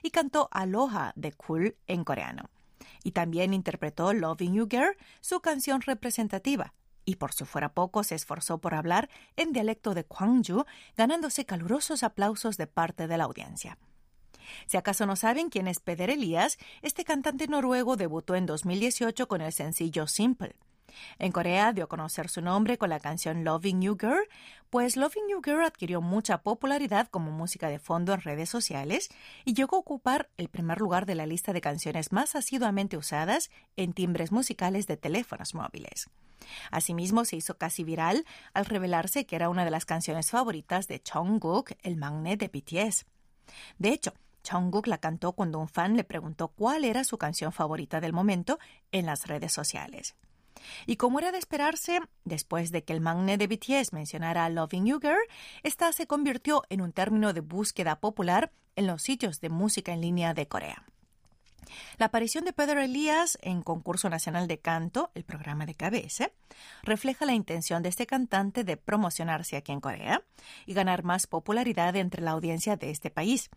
y cantó Aloha de Cool en coreano. Y también interpretó Loving You Girl, su canción representativa. Y por si fuera poco, se esforzó por hablar en dialecto de Kwangju, ganándose calurosos aplausos de parte de la audiencia. Si acaso no saben quién es Peder Elías, este cantante noruego debutó en 2018 con el sencillo Simple. En Corea dio a conocer su nombre con la canción Loving You Girl, pues Loving You Girl adquirió mucha popularidad como música de fondo en redes sociales y llegó a ocupar el primer lugar de la lista de canciones más asiduamente usadas en timbres musicales de teléfonos móviles. Asimismo, se hizo casi viral al revelarse que era una de las canciones favoritas de Jungkook, Gook, el magnet de PTS. De hecho, Chong Gook la cantó cuando un fan le preguntó cuál era su canción favorita del momento en las redes sociales. Y como era de esperarse, después de que el magne de BTS mencionara a Loving You Girl, esta se convirtió en un término de búsqueda popular en los sitios de música en línea de Corea. La aparición de Pedro Elias en Concurso Nacional de Canto, el programa de KBS, refleja la intención de este cantante de promocionarse aquí en Corea y ganar más popularidad entre la audiencia de este país.